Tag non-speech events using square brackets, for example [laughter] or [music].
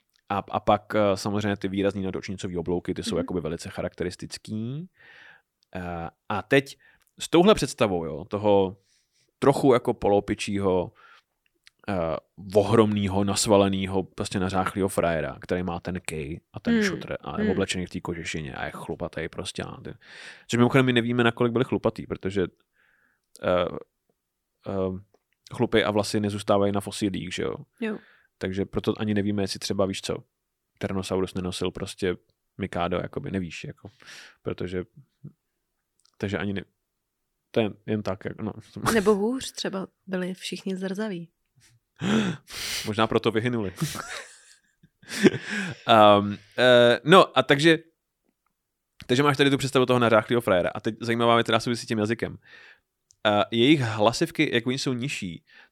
A, a, pak samozřejmě ty výrazný nadočnicový oblouky, ty mm-hmm. jsou jakoby velice charakteristický. A, a teď s touhle představou jo, toho, trochu jako poloupičího, eh, uh, ohromného, nasvaleného, prostě nařáchlého frajera, který má ten kej a ten mm. šutr, a je mm. oblečený v té kožešině a je chlupatý prostě. Že mimochodem my nevíme, nakolik byli chlupatý, protože uh, uh, chlupy a vlasy nezůstávají na fosílích, že jo? jo. Takže proto ani nevíme, jestli třeba víš co. Ternosaurus nenosil prostě Mikado, jakoby nevíš, jako. Protože, takže ani ne- to je jen tak. Jak, no. Nebo hůř, třeba byli všichni zrzaví. [laughs] Možná proto vyhynuli. [laughs] um, uh, no a takže, takže máš tady tu představu toho nařáchlýho frajera. A teď zajímáváme se tím jazykem. Uh, jejich hlasivky, jak oni jsou nižší,